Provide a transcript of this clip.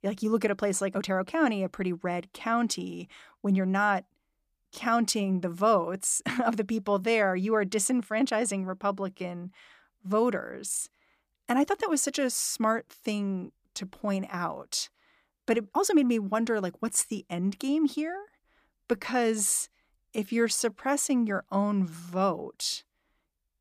like you look at a place like Otero County, a pretty red county, when you're not counting the votes of the people there you are disenfranchising republican voters and i thought that was such a smart thing to point out but it also made me wonder like what's the end game here because if you're suppressing your own vote